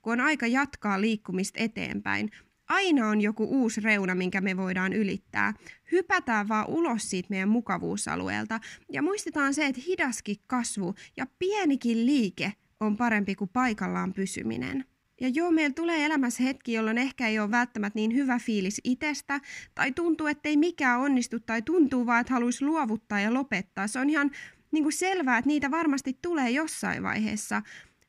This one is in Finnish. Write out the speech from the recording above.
kun on aika jatkaa liikkumista eteenpäin. Aina on joku uusi reuna, minkä me voidaan ylittää. Hypätään vaan ulos siitä meidän mukavuusalueelta, ja muistetaan se, että hidaskin kasvu ja pienikin liike on parempi kuin paikallaan pysyminen. Ja joo, meillä tulee elämässä hetki, jolloin ehkä ei ole välttämättä niin hyvä fiilis itsestä, tai tuntuu, että ei mikään onnistu, tai tuntuu vaan, että haluaisi luovuttaa ja lopettaa. Se on ihan niin kuin selvää, että niitä varmasti tulee jossain vaiheessa.